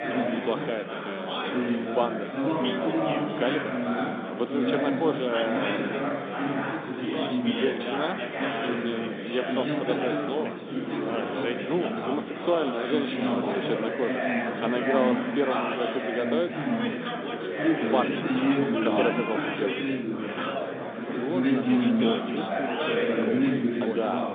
неплохая такая банда этого калиба. Вот эта чернокожая женщина. Чуть не... Я пытался подобрать слово. Но она же женщина. Ну, гомосексуальная женщина, вот эта чернокожая. Она так. играла в первому игроку приготовиться парня, который оказался девушкой. Ах, вот оно что, чувствую лицо знакомое. Понял. Да.